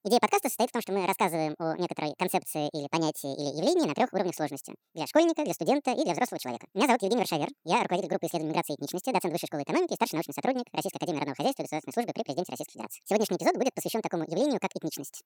Идея подкаста состоит в том, что мы рассказываем о некоторой концепции или понятии или явлении на трех уровнях сложности для школьника, для студента и для взрослого человека. Меня зовут Евгений Варшавер. Я руководитель группы исследований миграции и этничности, доцент высшей школы экономики и старший научный сотрудник Российской академии народного хозяйства и государственной службы при президенте Российской Федерации. Сегодняшний эпизод будет посвящен такому явлению, как этничность.